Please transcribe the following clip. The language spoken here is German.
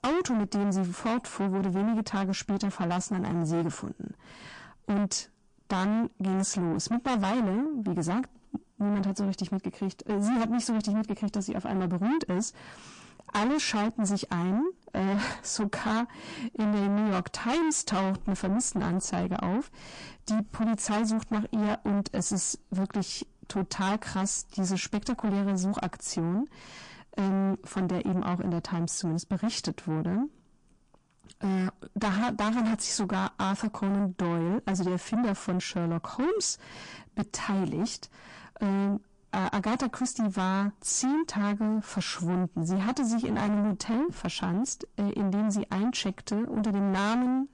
Auto, mit dem sie fortfuhr, wurde wenige Tage später verlassen an einem See gefunden. Und dann ging es los. Mittlerweile, wie gesagt, niemand hat so richtig mitgekriegt. Äh, sie hat nicht so richtig mitgekriegt, dass sie auf einmal berühmt ist. Alle schalten sich ein. Äh, sogar in der New York Times taucht eine Vermisstenanzeige auf. Die Polizei sucht nach ihr, und es ist wirklich total krass. Diese spektakuläre Suchaktion, ähm, von der eben auch in der Times zumindest berichtet wurde. Äh, da, daran hat sich sogar Arthur Conan Doyle, also der Erfinder von Sherlock Holmes, beteiligt. Äh, Agatha Christie war zehn Tage verschwunden. Sie hatte sich in einem Hotel verschanzt, in dem sie eincheckte unter dem Namen,